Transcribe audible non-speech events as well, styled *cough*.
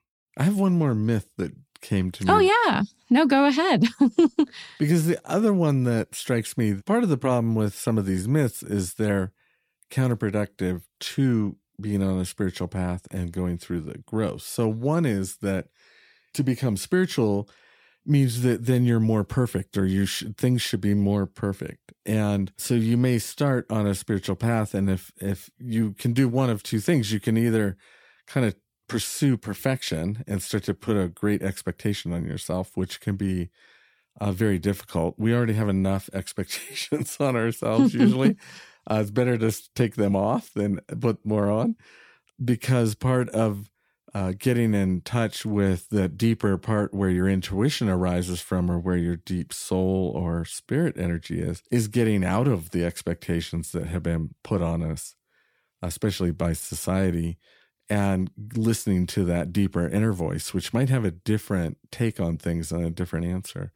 know. I have one more myth that came to me, oh yeah, no, go ahead *laughs* because the other one that strikes me, part of the problem with some of these myths is they're counterproductive to. Being on a spiritual path and going through the growth. So one is that to become spiritual means that then you're more perfect, or you should, things should be more perfect. And so you may start on a spiritual path, and if if you can do one of two things, you can either kind of pursue perfection and start to put a great expectation on yourself, which can be uh, very difficult. We already have enough expectations on ourselves usually. *laughs* Uh, it's better to take them off than put more on, because part of uh, getting in touch with the deeper part where your intuition arises from, or where your deep soul or spirit energy is, is getting out of the expectations that have been put on us, especially by society, and listening to that deeper inner voice, which might have a different take on things and a different answer.